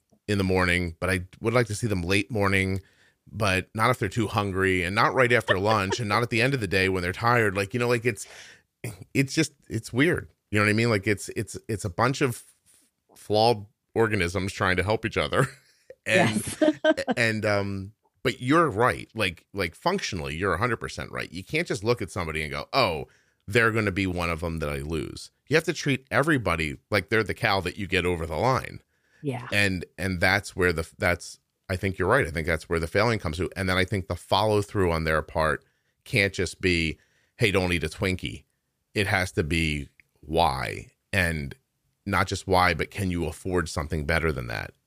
in the morning. But I would like to see them late morning, but not if they're too hungry, and not right after lunch, and not at the end of the day when they're tired. Like you know, like it's it's just it's weird. You know what I mean? Like it's it's it's a bunch of flawed. Organisms trying to help each other, and <Yes. laughs> and um. But you're right. Like like functionally, you're 100 percent right. You can't just look at somebody and go, "Oh, they're going to be one of them that I lose." You have to treat everybody like they're the cow that you get over the line. Yeah. And and that's where the that's I think you're right. I think that's where the failing comes to. And then I think the follow through on their part can't just be, "Hey, don't eat a Twinkie." It has to be why and. Not just why, but can you afford something better than that?